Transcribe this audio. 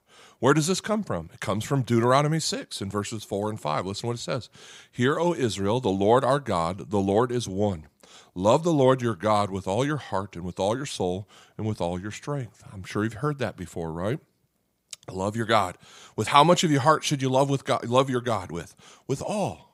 Where does this come from? It comes from Deuteronomy six in verses four and five. Listen to what it says, "Hear, O Israel, the Lord our God, the Lord is one. Love the Lord your God with all your heart and with all your soul and with all your strength. I'm sure you've heard that before, right? Love your God. With how much of your heart should you love with God, love your God with? with all.